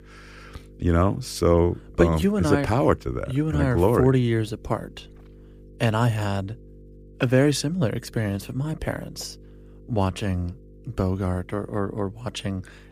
you know, so but um, you and I there's a power are, to that. You and, and I are glory. 40 years apart, and I had a very similar experience with my parents watching Bogart or, or, or watching,